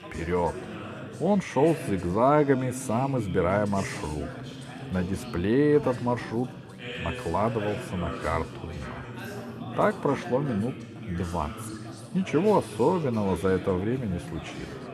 Он шел с зигзагами, сам избирая маршрут. На дисплее этот маршрут накладывался на карту дна. Так прошло минут двадцать. Ничего особенного за это время не